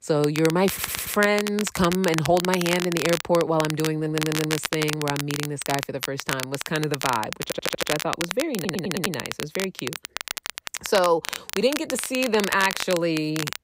So you're my friends. Come and hold my hand in the airport while I'm doing this thing where I'm meeting this guy for the first time, was kind of the vibe, which I thought was very nice. It was very cute. So, we didn't get to see them actually